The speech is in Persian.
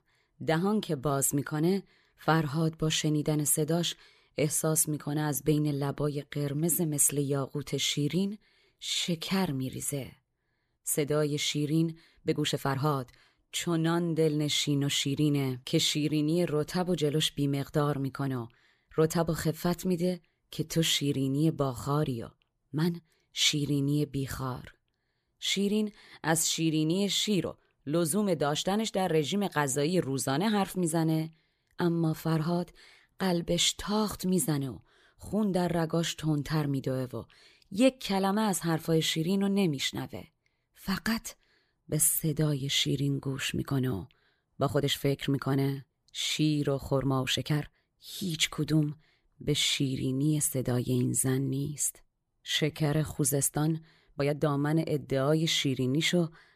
دهان که باز میکنه فرهاد با شنیدن صداش احساس میکنه از بین لبای قرمز مثل یاقوت شیرین شکر میریزه. صدای شیرین به گوش فرهاد چنان دلنشین و شیرینه که شیرینی رتب و جلوش بیمقدار میکنه و رتب و خفت میده که تو شیرینی باخاری و من شیرینی بیخار. شیرین از شیرینی شیر و لزوم داشتنش در رژیم غذایی روزانه حرف میزنه اما فرهاد قلبش تاخت میزنه و خون در رگاش تندتر میدوه و یک کلمه از حرفای شیرین رو نمیشنوه فقط به صدای شیرین گوش میکنه و با خودش فکر میکنه شیر و خرما و شکر هیچ کدوم به شیرینی صدای این زن نیست شکر خوزستان باید دامن ادعای شیرینیشو